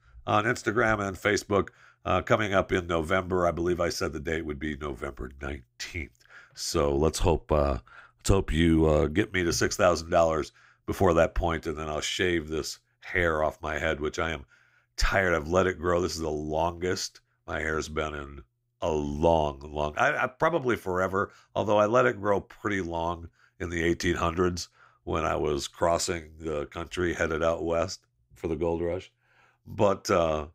on Instagram and Facebook. Uh, coming up in November, I believe I said the date would be November nineteenth. So let's hope uh, let's hope you uh, get me to six thousand dollars before that point, and then I'll shave this hair off my head which I am tired of let it grow this is the longest my hair's been in a long long I, I probably forever although I let it grow pretty long in the 1800s when I was crossing the country headed out west for the gold rush but